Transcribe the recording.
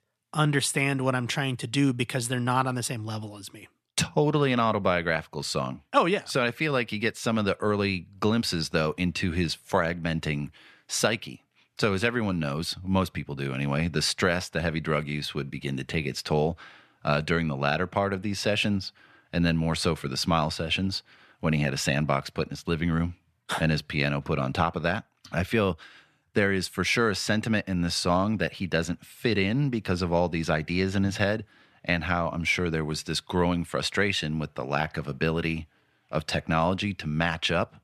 understand what I'm trying to do because they're not on the same level as me totally an autobiographical song oh yeah so i feel like he gets some of the early glimpses though into his fragmenting psyche so as everyone knows most people do anyway the stress the heavy drug use would begin to take its toll uh, during the latter part of these sessions and then more so for the smile sessions when he had a sandbox put in his living room and his piano put on top of that i feel there is for sure a sentiment in this song that he doesn't fit in because of all these ideas in his head and how I'm sure there was this growing frustration with the lack of ability of technology to match up